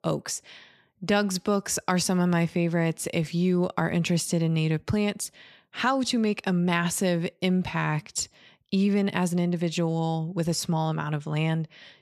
Oaks*. Doug's books are some of my favorites. If you are interested in native plants, how to make a massive impact, even as an individual with a small amount of land,